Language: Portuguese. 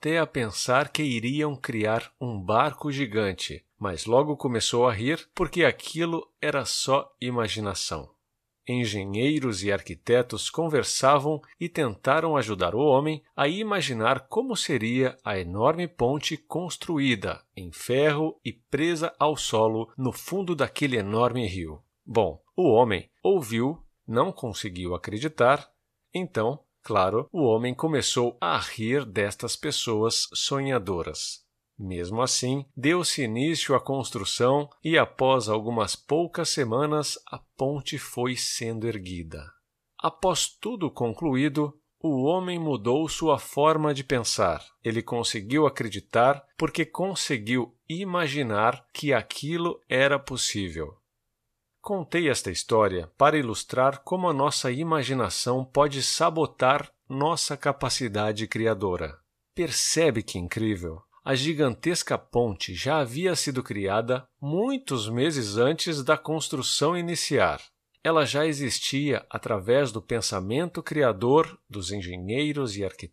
a pensar que iriam criar um barco gigante, mas logo começou a rir porque aquilo era só imaginação. Engenheiros e arquitetos conversavam e tentaram ajudar o homem a imaginar como seria a enorme ponte construída em ferro e presa ao solo no fundo daquele enorme rio. Bom, o homem ouviu, não conseguiu acreditar, então Claro, o homem começou a rir destas pessoas sonhadoras. Mesmo assim, deu-se início à construção e após algumas poucas semanas a ponte foi sendo erguida. Após tudo concluído, o homem mudou sua forma de pensar. Ele conseguiu acreditar porque conseguiu imaginar que aquilo era possível. Contei esta história para ilustrar como a nossa imaginação pode sabotar nossa capacidade criadora. Percebe que incrível? A gigantesca ponte já havia sido criada muitos meses antes da construção iniciar. Ela já existia através do pensamento criador dos engenheiros e